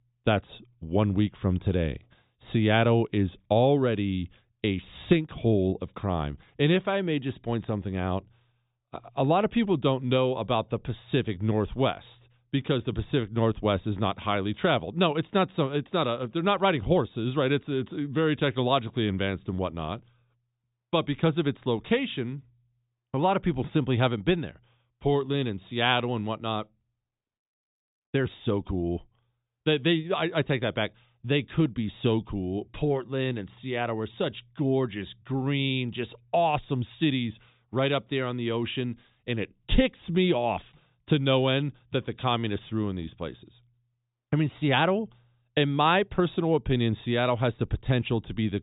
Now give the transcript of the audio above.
That's one week from today. Seattle is already a sinkhole of crime. And if I may just point something out, a lot of people don't know about the Pacific Northwest. Because the Pacific Northwest is not highly traveled. no, it's not so it's not a they're not riding horses, right? it's it's very technologically advanced and whatnot. But because of its location, a lot of people simply haven't been there. Portland and Seattle and whatnot. they're so cool they, they I, I take that back. They could be so cool. Portland and Seattle are such gorgeous, green, just awesome cities right up there on the ocean, and it ticks me off to no end that the communists ruin these places i mean seattle in my personal opinion seattle has the potential to be the